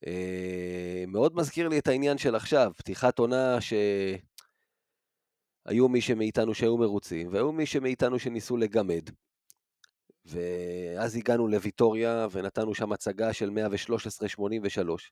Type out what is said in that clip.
מאוד מזכיר לי את העניין של עכשיו, פתיחת עונה שהיו מי שמאיתנו שהיו מרוצים, והיו מי שמאיתנו שניסו לגמד, ואז הגענו לויטוריה ונתנו שם הצגה של 113-83.